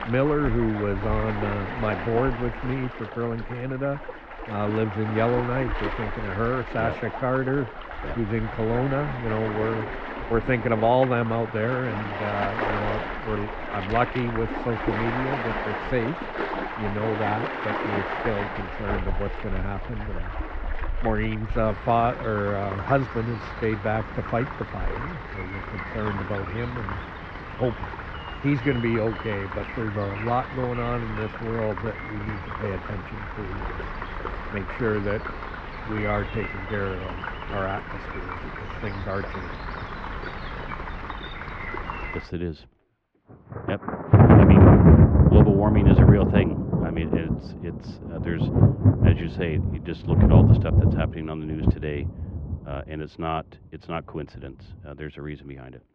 Miller, who was on uh, my board with me for Curling Canada, uh, lives in Yellowknife. We're thinking of her. Sasha yep. Carter, yep. who's in Kelowna, you know, we're, we're thinking of all them out there, and uh, you know, we're I'm lucky with social media that they're safe. You know that, but you're still concerned of what's going to happen. And Maureen's uh, father, uh, husband, has stayed back to fight the fire, so you're concerned about him and hope he's going to be okay. But there's a lot going on in this world that we need to pay attention to and make sure that we are taking care of our atmosphere because things are changing yes it is yep i mean global warming is a real thing i mean it's it's uh, there's as you say you just look at all the stuff that's happening on the news today uh, and it's not it's not coincidence uh, there's a reason behind it